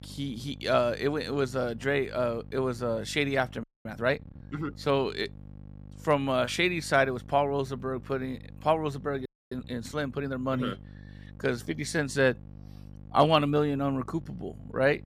he he uh, it it was a Dre uh, it was a shady aftermath, right? Mm-hmm. So it, from shady's shady side, it was Paul Rosenberg putting Paul Rosenberg and, and Slim putting their money because mm-hmm. Fifty Cent said, "I want a million on recoupable. right?